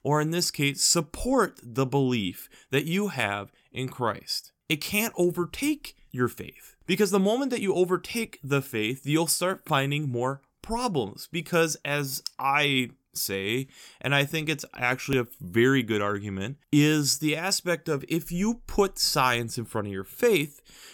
or in this case, support the belief that you have in Christ. It can't overtake your faith. Because the moment that you overtake the faith, you'll start finding more problems. Because as I say, and I think it's actually a very good argument, is the aspect of if you put science in front of your faith,